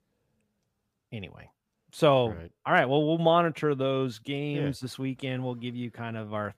anyway. So all right, all right well we'll monitor those games yeah. this weekend. We'll give you kind of our